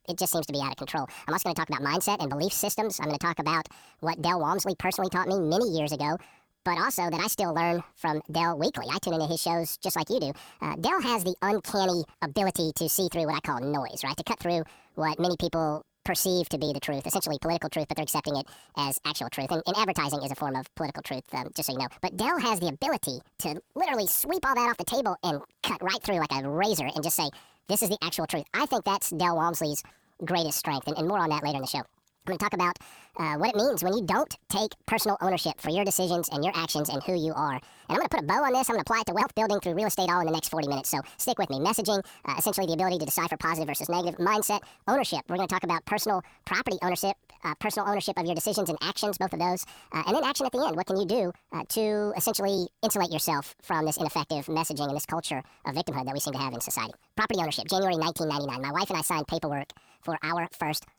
it just seems to be out of control i'm also going to talk about mindset and belief systems i'm going to talk about what dell walmsley personally taught me many years ago but also that i still learn from dell weekly i tune into his shows just like you do uh, dell has the uncanny ability to see through what i call noise right to cut through what many people Perceived to be the truth, essentially political truth, but they're accepting it as actual truth. And, and advertising is a form of political truth, um, just so you know. But Dell has the ability to literally sweep all that off the table and cut right through like a razor and just say, this is the actual truth. I think that's Dell Walmsley's greatest strength. And, and more on that later in the show. I'm going to talk about. Uh, what it means when you don't take personal ownership for your decisions and your actions and who you are. And I'm going to put a bow on this. I'm going to apply it to wealth building through real estate all in the next 40 minutes. So stick with me. Messaging, uh, essentially the ability to decipher positive versus negative mindset, ownership. We're going to talk about personal property ownership, uh, personal ownership of your decisions and actions, both of those. Uh, and then action at the end what can you do uh, to essentially insulate yourself from this ineffective messaging and this culture of victimhood that we seem to have in society. property ownership january nineteen ninety nine my wife and i signed paperwork for our first